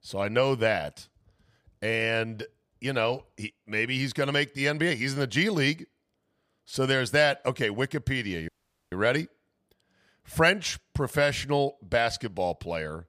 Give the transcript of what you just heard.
so I know that. And you know, he, maybe he's going to make the NBA. He's in the G League, so there's that. Okay, Wikipedia. You ready? French professional basketball player